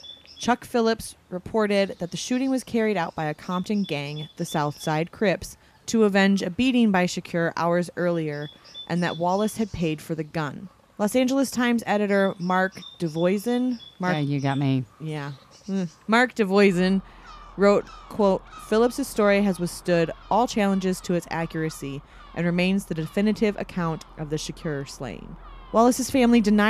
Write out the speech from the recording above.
Chuck Phillips reported that the shooting was carried out by a Compton gang, the Southside Crips, to avenge a beating by Shakur hours earlier and that Wallace had paid for the gun. Los Angeles Times editor Mark Devoison. Mark- yeah, you got me. Yeah. Mm. Mark Devoison wrote. Quote, Phillips' story has withstood all challenges to its accuracy and remains the definitive account of the Shakur slaying. Wallace's family